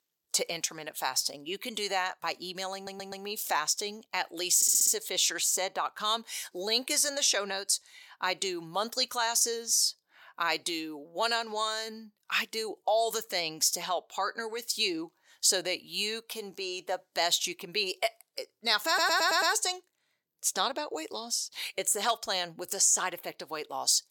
to intermittent fasting you can do that by emailing me fasting at lisafishersaid.com link is in the show notes i do monthly classes I do one on one. I do all the things to help partner with you so that you can be the best you can be. Now, fasting, it's not about weight loss. It's the health plan with the side effect of weight loss.